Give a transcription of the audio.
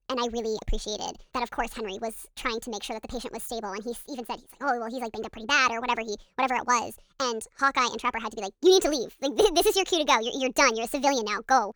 and i really appreciated that of course henry was trying to make sure that the patient was stable and he even said he's like oh well he's like banged up pretty bad or whatever he whatever it was and hawkeye and trapper had to be like you need to leave like this is your cue to go you're, you're done you're a civilian now go